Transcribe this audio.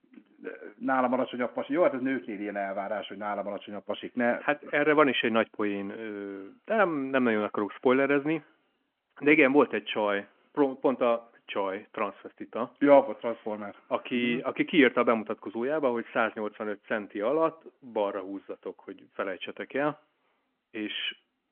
nálam alacsonyabb pasik. Jó, hát ez nőknél ilyen elvárás, hogy nálam alacsonyabb pasik. Ne... Hát erre van is egy nagy poén. De nem, nem nagyon akarok spoilerezni. De igen, volt egy csaj. Pont a csaj, transvestita. jó ja, a transformer. Aki, aki kiírta a bemutatkozójába, hogy 185 centi alatt balra húzzatok, hogy felejtsetek el. És